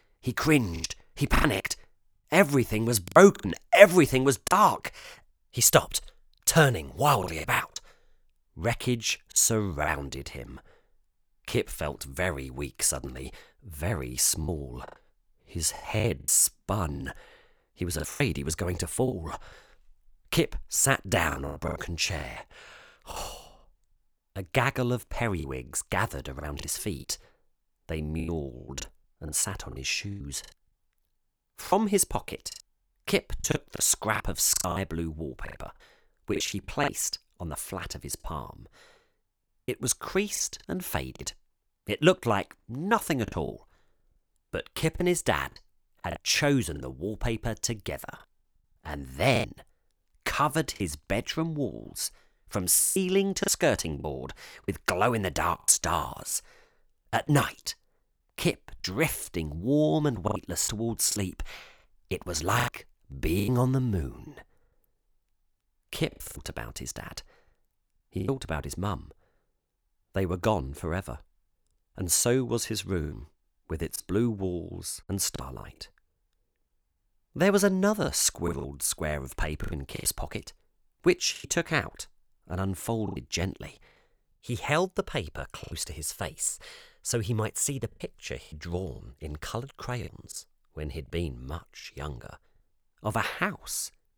He cringed. He panicked. Everything was broken. Everything was dark. He stopped, turning wildly about. Wreckage surrounded him. Kip felt very weak suddenly, very small. His head spun. He was afraid he was going to fall. Kip sat down on a broken chair. a gaggle of periwigs gathered around his feet. They mewled and sat on his shoes. From his pocket, Kip took the scrap of sky blue wallpaper, which he placed on the flat of his palm. It was creased and faded. It looked like nothing at all. But Kip and his dad had chosen the wallpaper together and then covered his bedroom walls from ceiling to skirting board with glow in the dark stars. At night, Kip drifting warm and weightless toward sleep. It was like being on the moon. Kip thought about his dad. He thought about his mum. They were gone forever. And so was his room with its blue walls and starlight. There was another squirreled square of paper in Kip's pocket, which he took out and unfolded gently. He held the paper close to his face. So he might see the picture he'd drawn in coloured crayons when he'd been much younger of a house